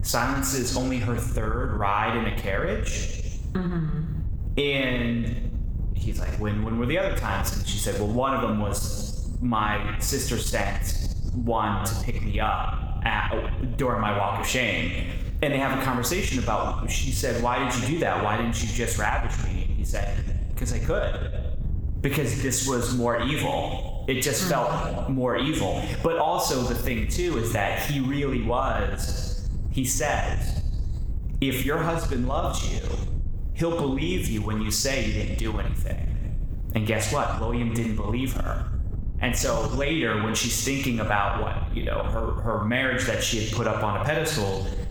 Silence's only her third ride in a carriage. Mm-hmm. And he's like, when, when were the other times? And she said, well, one of them was. My sister sent one to pick me up at, during my walk of shame. And they have a conversation about, she said, Why did you do that? Why didn't you just ravish me? And he said, Because I could, because this was more evil. It just mm-hmm. felt more evil. But also, the thing too is that he really was, he says, If your husband loves you, he'll believe you when you say you didn't do anything. And guess what? William didn't believe her. And so mm-hmm. later when she's thinking about what, you know, her her marriage that she had put up on a pedestal,